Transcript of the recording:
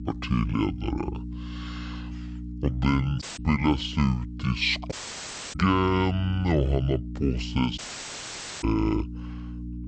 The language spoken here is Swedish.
partiledare. Och den spelas ut i skogen och han har på sig